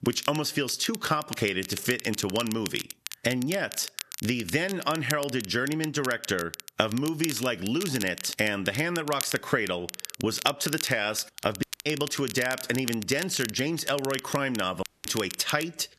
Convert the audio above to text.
which almost feels too complicated to fit into one movie. And yet, the then unheralded journeyman director of movies like *Losing It* and *The Hand That Rocks the Cradle*. Was up to the task of being able to adapt an even denser James Elroy crime novel into a tight,